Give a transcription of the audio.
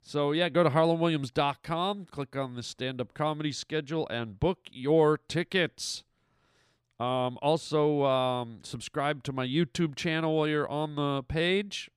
so yeah go to harlemwilliams.com click on the stand-up comedy schedule and book your tickets um, also, um, subscribe to my YouTube channel while you're on the page.